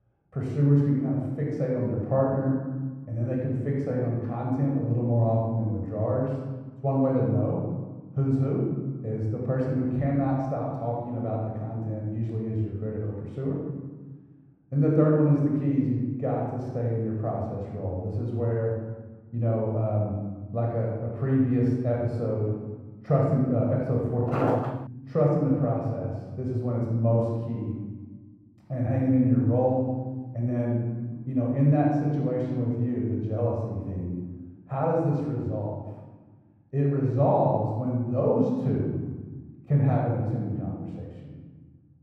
Pursuers can kind of fixate on their partner and then they can fixate on content a little more often than withdrawers. It's one way to know who's who is the person who cannot stop talking about the content usually is your critical pursuer. And the third one is the key is you've got to stay in your process role. This is where, you know, um, like a, a previous episode trusting uh, episode 14 trusting the process this is when it's most key and hanging in your role and then you know in that situation with you the jealousy thing how does this resolve it resolves when those two can have an attuned conversation